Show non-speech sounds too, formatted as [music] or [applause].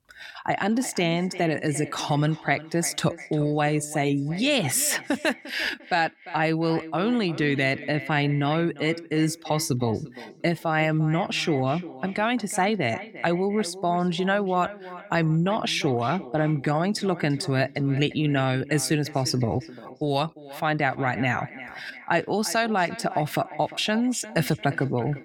I understand that it is a common practice to always say yes, [laughs] but I will only do that if I know it is possible. If I am not sure, I'm going to say that. I will respond, you know what? I'm not sure, but I'm going to look into it and let you know as soon as possible or find out right now. I also like to offer options if applicable.